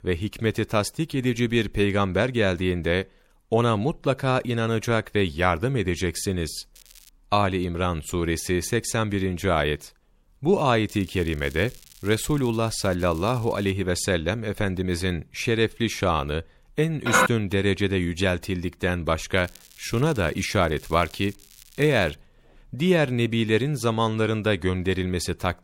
ve hikmeti tasdik edici bir peygamber geldiğinde ona mutlaka inanacak ve yardım edeceksiniz. Ali İmran suresi 81. ayet. Bu ayeti kerimede Resulullah sallallahu aleyhi ve sellem efendimizin şerefli şanı en üstün derecede yüceltildikten başka şuna da işaret var ki eğer diğer nebilerin zamanlarında gönderilmesi